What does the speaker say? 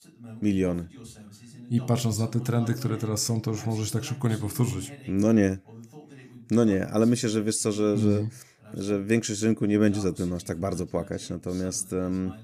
Miliony. I patrząc na te trendy, które teraz są, to już może się tak szybko nie powtórzyć. No nie, no nie. Ale myślę, że wiesz co, że, mhm. że, że większość rynku nie będzie za tym aż tak bardzo płakać, natomiast,